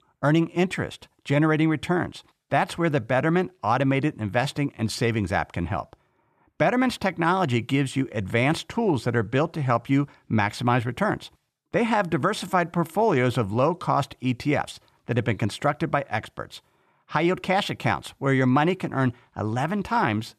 earning interest, generating returns. That's where the Betterment Automated Investing and Savings app can help. Betterment's technology gives you advanced tools that are built to help you maximize returns. They have diversified portfolios of low cost ETFs that have been constructed by experts, high yield cash accounts where your money can earn 11 times